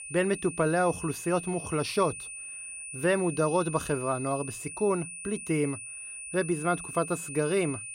בין מטופלי האוכלוסיות מוחלשות ומודרות בחברה, נוער בסיכון, פליטים ובזמן תקופת הסגרים